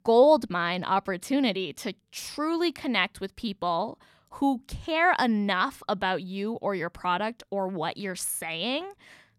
gold mine opportunity to truly connect with people who care enough about you or your product or what you're saying